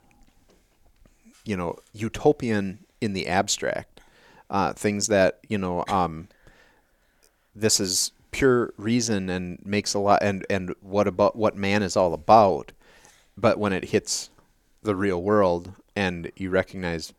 you know, utopian in the abstract, uh, things that, you know, um, this is pure reason and makes a lot, and, and what about what man is all about, but when it hits the real world and you recognize